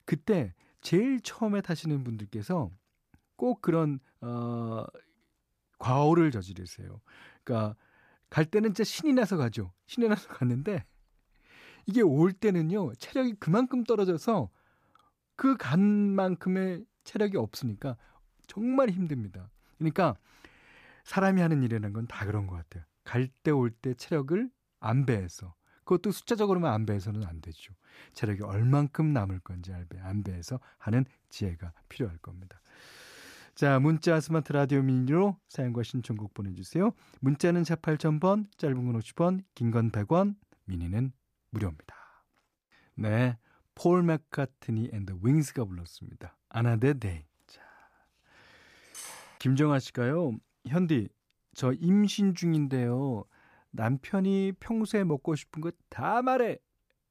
그때 제일 처음에 타시는 분들께서 꼭 그런, 어, 과오를 저지르세요. 그러니까 갈 때는 진짜 신이 나서 가죠. 신이 나서 갔는데 이게 올 때는요. 체력이 그만큼 떨어져서 그간 만큼의 체력이 없으니까 정말 힘듭니다. 그러니까 사람이 하는 일이라는 건다 그런 것 같아요. 갈때올때 때 체력을 안 배해서 그것도 숫자적으로만 안 배해서는 안 되죠. 체력이 얼만큼 남을 건지 안 배해서 하는 지혜가 필요할 겁니다. 자, 문자 스마트 라디오 미니로 사연과 신청곡 보내주세요. 문자는 48,000번, 짧은 건 50원, 긴건 100원, 미니는 무료입니다. 네, 폴 맥카트니 앤드 윙스가 불렀습니다. 아나데 데이. 김정아씨가요. 현디, 저 임신 중인데요, 남편이 평소에 먹고 싶은 것다 말해!